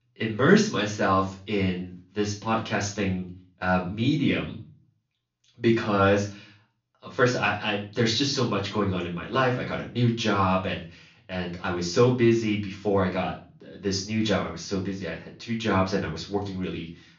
immerse myself in this podcasting uh, medium. Because first, I I there's just so much going on in my life. I got a new job, and and I was so busy before I got. This new job, I was so busy. I had two jobs, and I was working really